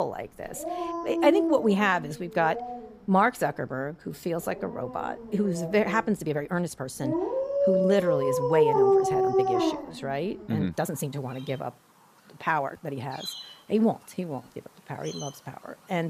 like this. I think what we have is we've got Mark Zuckerberg, who feels like a robot, who happens to be a very earnest person, who literally is weighing over his head on big issues, right? And mm-hmm. doesn't seem to want to give up the power that he has. He won't. He won't give up the power. He loves power. And